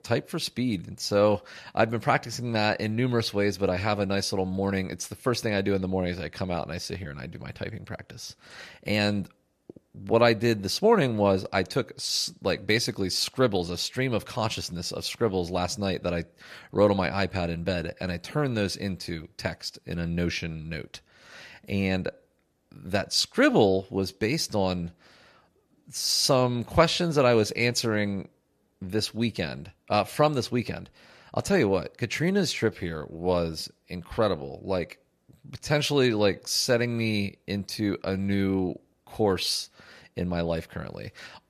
type for speed. And so I've been practicing that in numerous ways, but I have a nice little morning. It's the first thing I do in the morning is I come out and I sit here and I do my typing practice. And what i did this morning was i took like basically scribbles a stream of consciousness of scribbles last night that i wrote on my ipad in bed and i turned those into text in a notion note and that scribble was based on some questions that i was answering this weekend uh, from this weekend i'll tell you what katrina's trip here was incredible like potentially like setting me into a new course in my life currently.